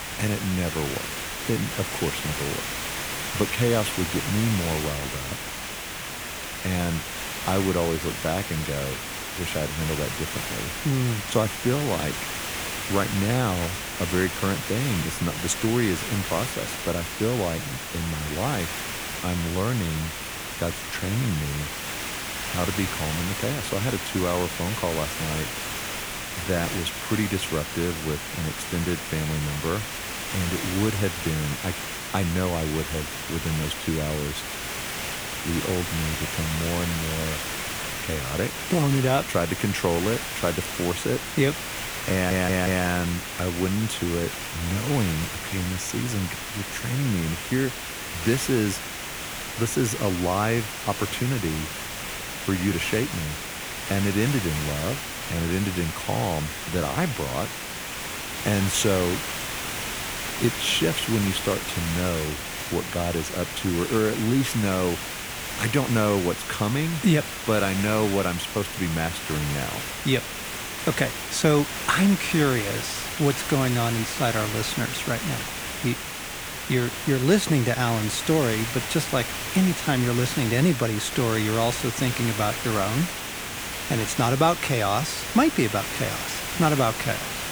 and it never worked. It of course never works. But chaos would get me more riled up, and I would always look back and go, "Wish I had handled that differently." Mm. So I feel like right now a very current thing. It's not the story is in process, but I feel like in my life I'm learning. God's training me how to be calm in the chaos so i had a two hour phone call last night that was pretty disruptive with an extended family member and it would have been i i know i would have within those two hours the old me become more and more chaotic blown it up tried to control it tried to force it yep and i went into it knowing okay in this season god you're training me and here this is this is a live opportunity for you to shape me, and it ended in love, and it ended in calm that I brought, and so it shifts when you start to know what God is up to, or, or at least know. I don't know what's coming. Yep. But I know what I'm supposed to be mastering now. Yep. Okay. So I'm curious what's going on inside our listeners right now. You, you're you're listening to Alan's story, but just like anytime you're listening to anybody's story you're also thinking about your own and it's not about chaos might be about chaos it's not about chaos